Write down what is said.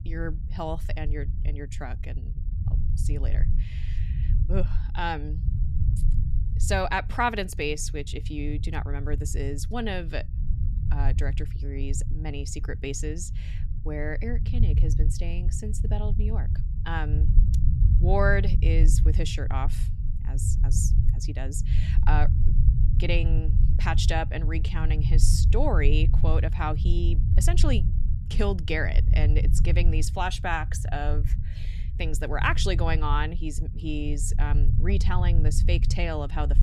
your health and your and your truck and I'll see you later. Ugh. Um so at Providence Base, which if you do not remember, this is one of uh, Director Fury's many secret bases where Eric Kennig has been staying since the Battle of New York. Um Ward is with his shirt off, as as as he does. Uh Getting patched up and recounting his story, quote, of how he essentially killed Garrett. And it's giving these flashbacks of things that were actually going on. He's he's um retelling this fake tale of how the